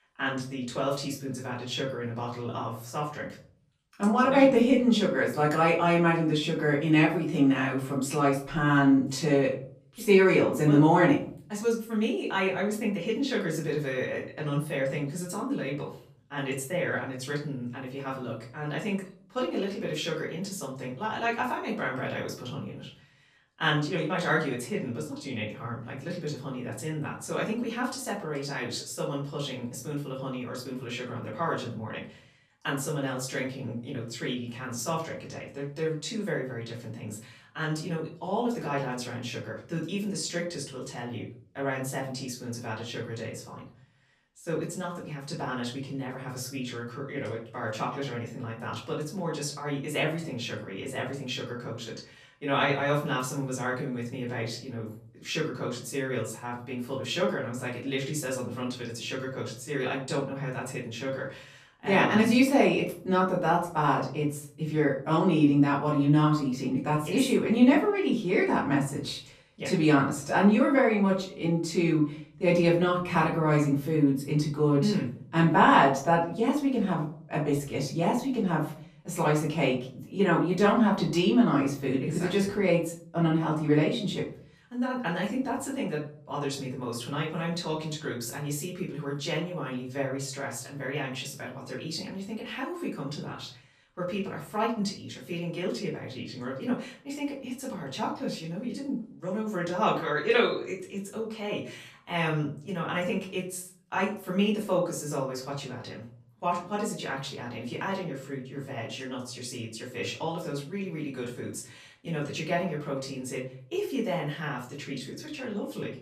and the 12 teaspoons of added sugar in a bottle of soft drink. And what about the hidden sugars? Like, I, I imagine the sugar in everything now from sliced pan to cereals in well, the morning. I suppose for me, I, I always think the hidden sugar is a bit of a, a, an unfair thing because it's on the label. And it's there and it's written. And if you have a look and I think putting a little bit of sugar into something like if I make brown bread, I always put honey in it. And, you know, you might argue it's hidden, but it's not doing any harm, like a little bit of honey that's in that. So I think we have to separate out someone putting a spoonful of honey or a spoonful of sugar on their porridge in the morning and someone else drinking, you know, three cans of soft drink a day. There are two very, very different things. And, you know, all of the guidelines around sugar, even the strictest will tell you around seven teaspoons of added sugar a day is fine. So it's not that we have to ban it. We can never have a sweet or a you know a bar of chocolate or anything like that. But it's more just: are you, is everything sugary? Is everything sugar coated? You know, I I often laugh. Someone was arguing with me about you know sugar coated cereals have being full of sugar, and I was like, it literally says on the front of it, it's a sugar coated cereal. I don't know how that's hidden sugar. Um, yeah, and as you say, it's not that that's bad. It's if you're only eating that, what are you not eating? That's yes. the issue, and you never really hear that message, yeah. to be honest. And you're very much into. The idea of not categorizing foods into good mm. and bad—that yes, we can have a, a biscuit, yes, we can have a slice of cake. You know, you don't have to demonize food exactly. because it just creates an unhealthy relationship. And that, and I think that's the thing that bothers me the most when I when I'm talking to groups and you see people who are genuinely very stressed and very anxious about what they're eating and you're thinking, how have we come to that? Where people are frightened to eat, or feeling guilty about eating, or you know, and you're thinking it's a bar of chocolate. You know, you didn't run over a dog, or you know, it's it's okay. Um, you know, and I think it's I for me the focus is always what you add in. What what is it you actually add in? If you add in your fruit, your veg, your nuts, your seeds, your fish, all of those really really good foods, you know that you're getting your proteins in. If you then have the treat foods, which are lovely,